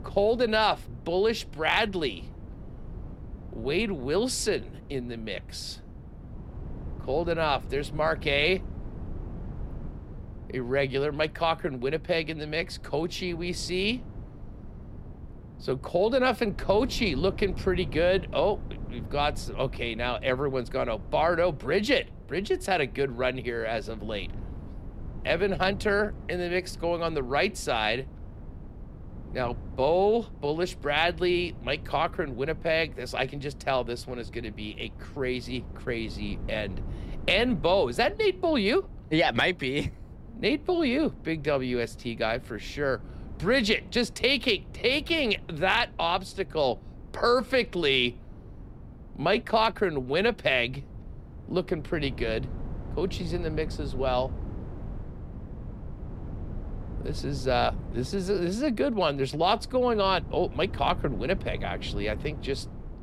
cold enough bullish bradley wade wilson in the mix cold enough there's mark a a regular Mike Cochran, Winnipeg in the mix. Kochi, we see. So cold enough, and Kochi looking pretty good. Oh, we've got some, okay. Now everyone's gone. a Bardo, Bridget, Bridget's had a good run here as of late. Evan Hunter in the mix going on the right side. Now, Bo, bullish Bradley, Mike Cochran, Winnipeg. This I can just tell this one is going to be a crazy, crazy end. And Bo, is that Nate Bull you? Yeah, it might be nate bull big wst guy for sure bridget just taking taking that obstacle perfectly mike cochran winnipeg looking pretty good coach he's in the mix as well this is uh this is this is a good one there's lots going on oh mike cochran winnipeg actually i think just